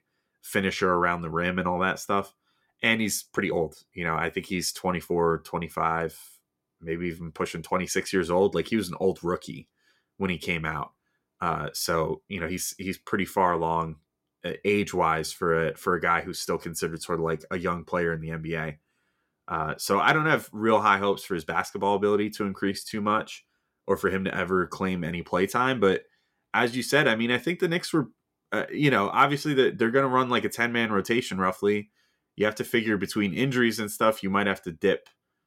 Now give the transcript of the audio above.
finisher around the rim and all that stuff. And he's pretty old. You know, I think he's 24, 25. Maybe even pushing 26 years old, like he was an old rookie when he came out. Uh, so you know he's he's pretty far along age-wise for a, for a guy who's still considered sort of like a young player in the NBA. Uh, so I don't have real high hopes for his basketball ability to increase too much, or for him to ever claim any playtime. But as you said, I mean, I think the Knicks were, uh, you know, obviously the, they're going to run like a 10 man rotation roughly. You have to figure between injuries and stuff, you might have to dip